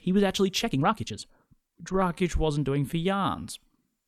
he was actually checking Rakic's. Rakic wasn't doing for yarns.